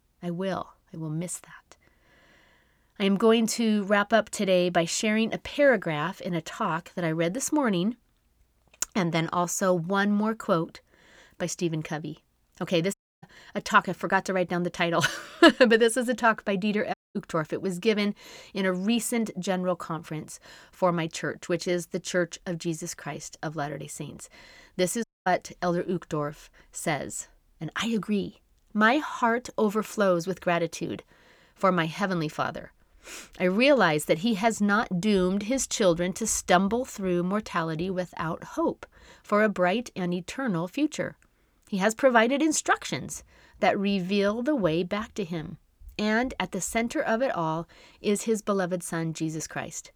I will. I will miss that. I am going to wrap up today by sharing a paragraph in a talk that I read this morning, and then also one more quote by Stephen Covey. Okay, this a talk. I forgot to write down the title, but this is a talk by Dieter Uchtdorf. It was given in a recent general conference for my church, which is the Church of Jesus Christ of Latter-day Saints. This is what Elder Uchtdorf says, and I agree. My heart overflows with gratitude for my Heavenly Father. I realize that He has not doomed His children to stumble through mortality without hope for a bright and eternal future. He has provided instructions that reveal the way back to Him. And at the center of it all is His beloved Son, Jesus Christ,